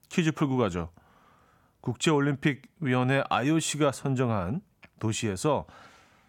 퀴즈 풀고 가죠. 국제올림픽위원회 IOC가 선정한 도시에서